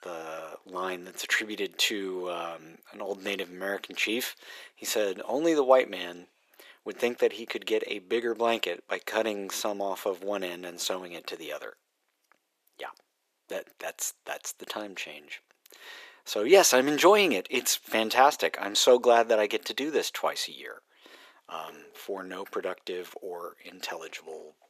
the line that's attributed to um, an old Native American chief. He said only the white man would think that he could get a bigger blanket by cutting some off of one end and sewing it to the other. Yeah, that that's that's the time change. So yes, I'm enjoying it. It's fantastic. I'm so glad that I get to do this twice a year um, for no productive or intelligible